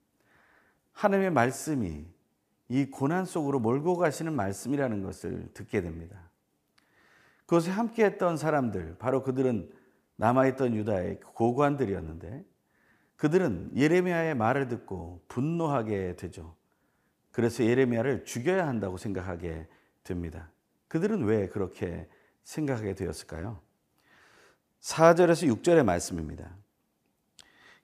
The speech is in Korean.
하나님의 말씀이 이 고난 속으로 몰고 가시는 말씀이라는 것을 듣게 됩니다. 그것에 함께했던 사람들, 바로 그들은 남아있던 유다의 고관들이었는데, 그들은 예레미야의 말을 듣고 분노하게 되죠. 그래서 예레미야를 죽여야 한다고 생각하게. 됩니다. 그들은 왜 그렇게 생각하게 되었을까요? 4절에서 6절의 말씀입니다